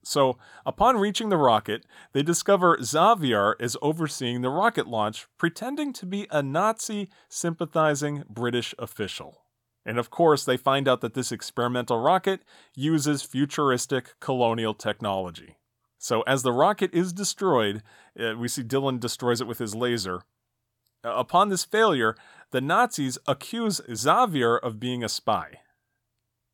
So, upon reaching the rocket, they discover Xavier is overseeing the rocket launch, pretending to be a Nazi sympathizing British official. And of course, they find out that this experimental rocket uses futuristic colonial technology. So, as the rocket is destroyed, we see Dylan destroys it with his laser. Upon this failure, the Nazis accuse Xavier of being a spy.